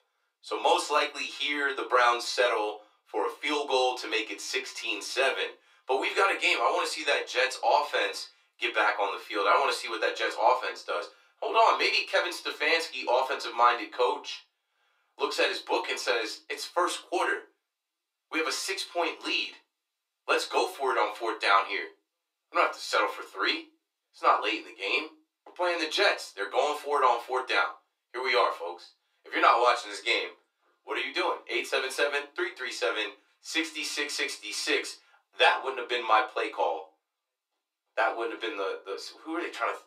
So most likely here the Browns settle for a field goal to make it 16-7, but we've got a game. I want to see that Jets offense get back on the field. I want to see what that Jets offense does. Hold on, maybe Kevin Stefanski, offensive-minded coach, looks at his book and says, it's first quarter. We have a six-point lead. Let's go for it on fourth down here. We don't have to settle for three. It's not late in the game. We're playing the Jets. They're going for it on fourth down. Here we are, folks. If you're not watching this game, what are you doing? 877 337 That wouldn't have been my play call. That wouldn't have been the, the who are they trying to